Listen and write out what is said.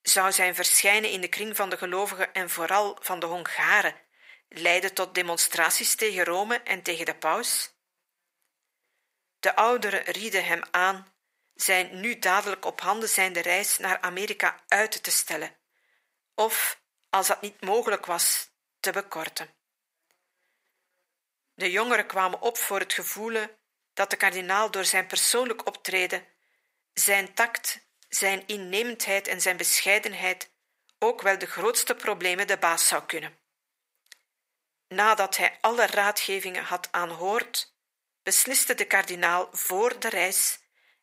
Zou zijn verschijnen in de kring van de gelovigen en vooral van de Hongaren leiden tot demonstraties tegen Rome en tegen de paus? De ouderen rieden hem aan zijn nu dadelijk op handen zijn de reis naar Amerika uit te stellen of als dat niet mogelijk was te bekorten. de jongeren kwamen op voor het gevoel dat de kardinaal door zijn persoonlijk optreden zijn tact zijn innemendheid en zijn bescheidenheid ook wel de grootste problemen de baas zou kunnen nadat hij alle raadgevingen had aanhoord besliste de kardinaal voor de reis